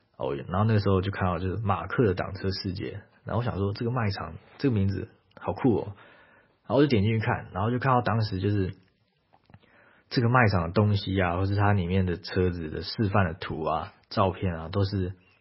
哦，然后那个时候就看到就是马克的挡车世界，然后我想说这个卖场这个名字好酷哦、喔，然后我就点进去看，然后就看到当时就是这个卖场的东西啊，或是它里面的车子的示范的图啊、照片啊，都是